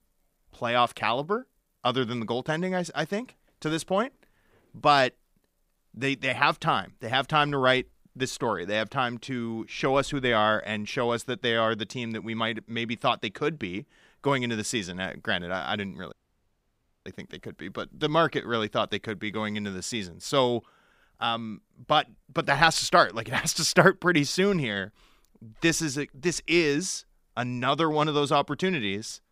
playoff caliber, other than the goaltending. I, I think to this point, but they they have time. They have time to write this story they have time to show us who they are and show us that they are the team that we might maybe thought they could be going into the season uh, granted I, I didn't really think they could be but the market really thought they could be going into the season so um, but but that has to start like it has to start pretty soon here this is a, this is another one of those opportunities